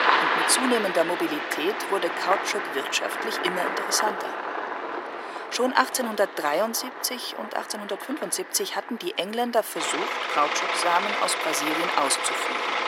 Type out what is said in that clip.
Und mit zunehmender Mobilität wurde Kautschuk wirtschaftlich immer interessanter. Schon 1873 und 1875 hatten die Engländer versucht, Kautschuksamen aus Brasilien auszuführen.